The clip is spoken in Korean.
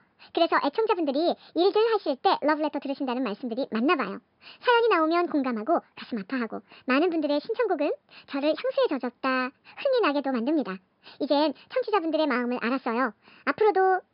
그래서 애청자분들이 일들 하실 때 러브레터 들으신다는 말씀들이 많나 봐요. 사연이 나오면 공감하고 가슴 아파하고 많은 분들의 신청곡은 저를 향수에 젖었다 흥이 나게도 만듭니다. 이젠 청취자분들의 마음을 알았어요. 앞으로도